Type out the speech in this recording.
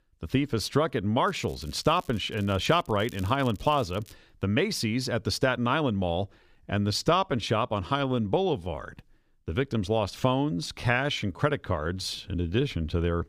The thief has struck at Marshalls and Stop and Shoprite in Highland Plaza, the Macy's at the Staten Island Mall, and the Stop and Shop on Highland Boulevard. The victims lost phones, cash, and credit cards, in addition to their